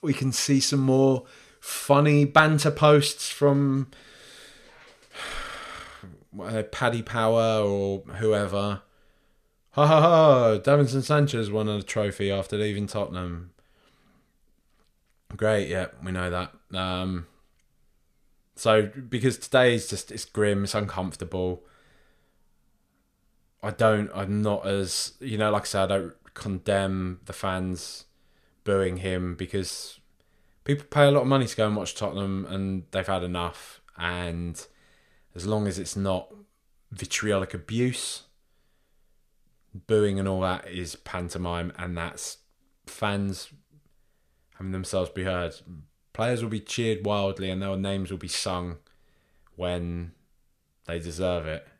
we can see some more funny banter posts from uh, Paddy Power or whoever. Ha ha ha, Davinson Sanchez won a trophy after leaving Tottenham. Great, yeah, we know that. Um, so, because today is just it's grim, it's uncomfortable. I don't, I'm not as, you know, like I said, I don't condemn the fans booing him because people pay a lot of money to go and watch Tottenham and they've had enough. And as long as it's not vitriolic abuse. Booing and all that is pantomime, and that's fans having themselves be heard. Players will be cheered wildly, and their names will be sung when they deserve it.